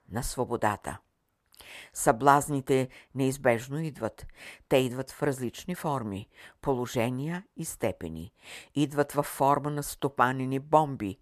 на свободата. Съблазните неизбежно идват. Те идват в различни форми, положения и степени. Идват във форма на стопанени бомби,